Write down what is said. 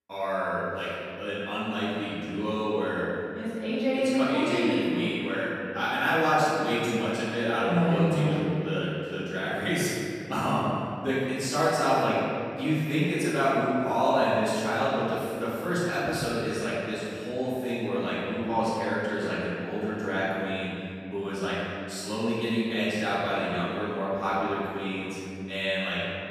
are like an unlikely duo. Where it's AJ it's and called the Queen. It's AJ and the Queen. Where I, and I watched way too much of it out of oh, loyalty to it. the to the Drag Race. Um Like it starts off like you think it's about RuPaul and this child, but the the first episode is like this whole thing where like RuPaul's character is like an older drag queen who is like slowly getting edged out by the younger more popular queens and like